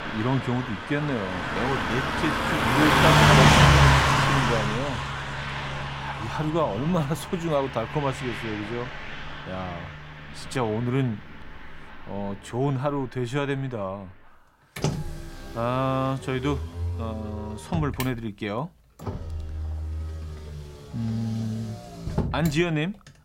이런 경우도 있겠네요. 매월 넷째 주 일요일 딱 하루 쉬는, 쉬는 거 아니에요? 야, 이 하루가 얼마나 소중하고 달콤하시겠어요, 그죠? 야, 진짜 오늘은 어 좋은 하루 되셔야 됩니다. 아, 저희도, 어, 선물 보내드릴게요. 음, 안지연님,